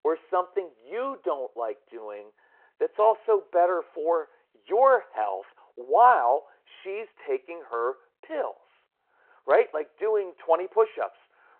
or something you don't like doing that's also better for your health while she's taking her pills, right? Like doing 20 push ups